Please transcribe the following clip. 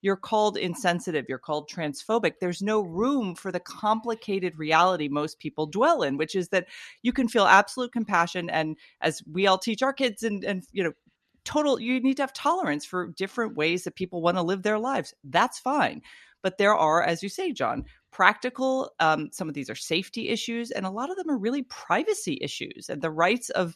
You're called insensitive, you're called transphobic. There's no room for the complicated reality most people dwell in, which is that you can feel absolute compassion. And as we all teach our kids, and, and you know, total you need to have tolerance for different ways that people want to live their lives that's fine but there are as you say john practical um, some of these are safety issues and a lot of them are really privacy issues and the rights of